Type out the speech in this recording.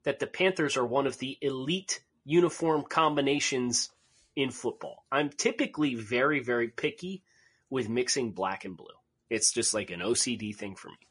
that the Panthers are one of the elite uniform combinations in football. I'm typically very, very picky with mixing black and blue. It's just like an OCD thing for me.